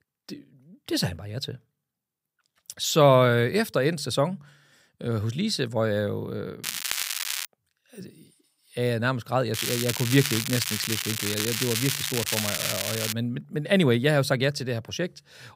det sagde han bare ja til. Så øh, efter en sæson øh, hos Lise, hvor jeg jo. Øh, altså, af nærmest græd. Jeg, jeg, jeg kunne virkelig ikke næsten ikke slippe svinklet. Jeg, jeg, det var virkelig stort for mig. Og jeg, men, men anyway, jeg havde jo sagt ja til det her projekt,